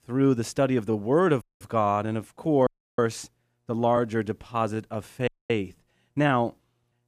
through the study of the Word of God and of course the larger deposit of faith now